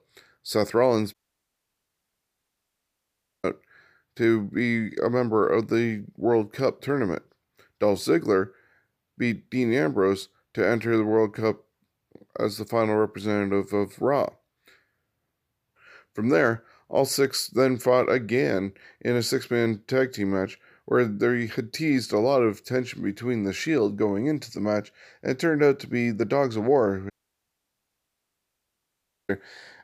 Seth Rollins countout to be a member of the World Cup tournament. Dolph Ziggler beat Dean Ambrose to enter the World Cup as the final representative of Raw. From there, all six then fought again in a six man tag team match where they had teased a lot of tension between the Shield going into the match. And it turned out to be the Dogs of War who other